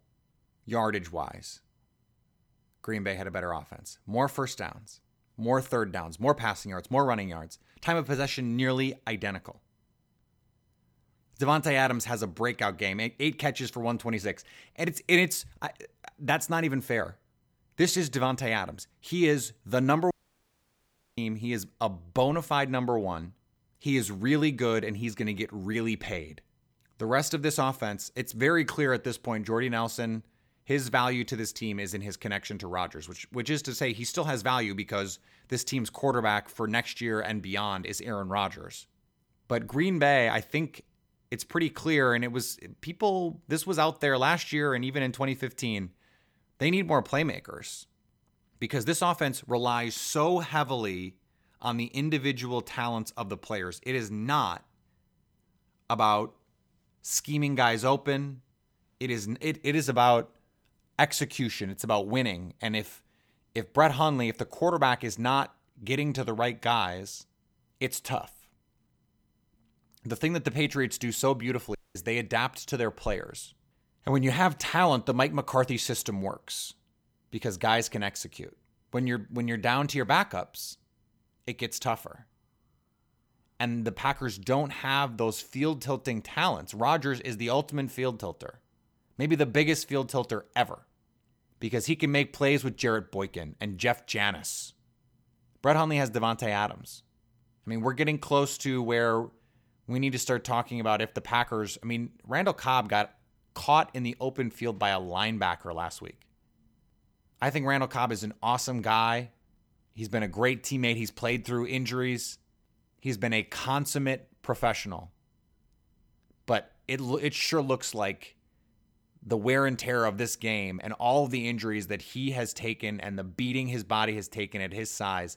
yardage wise, Green Bay had a better offense. More first downs, more third downs, more passing yards, more running yards. Time of possession nearly identical. Devontae Adams has a breakout game, eight catches for 126. And it's, and it's I, that's not even fair. This is Devontae Adams. He is the number team. He is a bona fide number one. He is really good and he's gonna get really paid. The rest of this offense, it's very clear at this point, Jordy Nelson, his value to this team is in his connection to Rodgers, which, which is to say he still has value because this team's quarterback for next year and beyond is Aaron Rodgers. But Green Bay, I think it's pretty clear, and it was people this was out there last year and even in 2015. They need more playmakers because this offense relies so heavily on the individual talents of the players. It is not about scheming guys open. It is it, it is about execution. It's about winning. And if if Brett Hundley, if the quarterback is not getting to the right guys, it's tough. The thing that the Patriots do so beautifully is they adapt to their players. And when you have talent, the Mike McCarthy system works, because guys can execute. When you're when you're down to your backups, it gets tougher. And the Packers don't have those field tilting talents. Rogers is the ultimate field tilter, maybe the biggest field tilter ever, because he can make plays with Jarrett Boykin and Jeff Janis. Brett Hundley has Devontae Adams. I mean, we're getting close to where we need to start talking about if the Packers. I mean, Randall Cobb got caught in the open field by a linebacker last week. I think Randall Cobb is an awesome guy. He's been a great teammate. He's played through injuries. He's been a consummate professional. But it lo- it sure looks like the wear and tear of this game and all of the injuries that he has taken and the beating his body has taken at his size